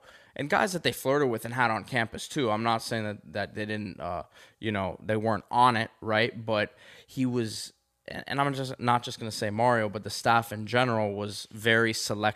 and guys that they flirted with and had on campus too i'm not saying that that they didn't uh you know they weren't on it right but he was and i'm just not just gonna say mario but the staff in general was very